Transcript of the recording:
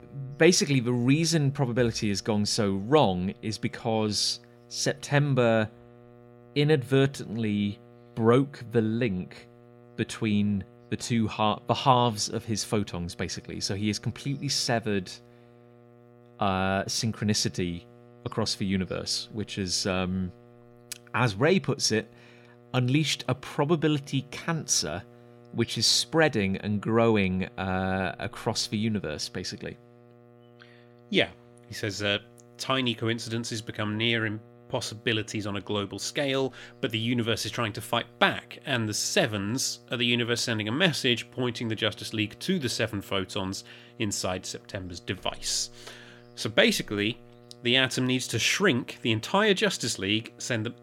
basically, the reason probability has gone so wrong is because September inadvertently broke the link between the two ha- the halves of his photons basically so he has completely severed uh synchronicity across the universe which is um as ray puts it unleashed a probability cancer which is spreading and growing uh across the universe basically yeah he says uh tiny coincidences become near him. Possibilities on a global scale, but the universe is trying to fight back, and the sevens are the universe sending a message pointing the Justice League to the seven photons inside September's device. So basically, the atom needs to shrink the entire Justice League, send them